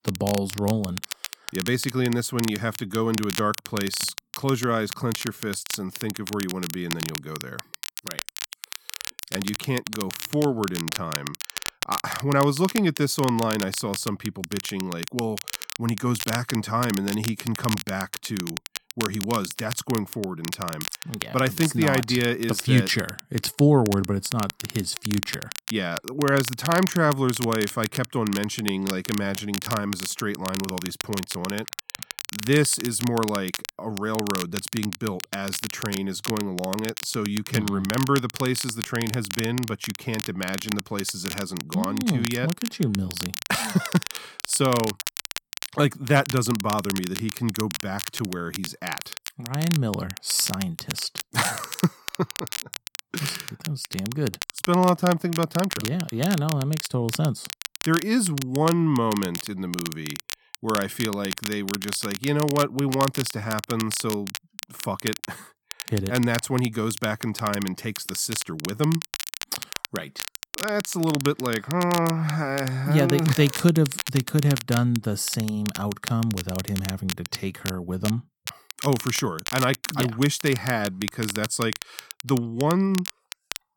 the ball's rolling. Yeah, basically in this one, you have to go into a dark place, close your eyes, clench your fists and think of where you want to be and then you'll go there. Right. And you can't go forward in time. Uh, when I was looking at this online, I saw some people bitching like, well, when he goes back in time and then he can come back to where he was, that's going forward in time. Yeah, but I but think it's the not idea is the future. That, it's forward, but it's not his future. Yeah. Whereas the time traveler's wife, I kept on mentioning like imagining time as a straight line with all these points on it this is more like a railroad that's being built as the train is going along it so you can mm. remember the places the train has been but you can't imagine the places it hasn't gone mm, to yet look at you milsey so like that doesn't bother me that he can go back to where he's at ryan miller scientist that, was, that was damn good spend a lot of time thinking about time travel yeah yeah no that makes total sense there is one moment in the movie where I feel like they were just like, you know what, we want this to happen, so fuck it, hit it, and that's when he goes back in time and takes the sister with him. Right, that's a little bit like, huh? Oh, yeah, they they could have they could have done the same outcome without him having to take her with him. Oh, for sure, and I, yeah. I wish they had because that's like the one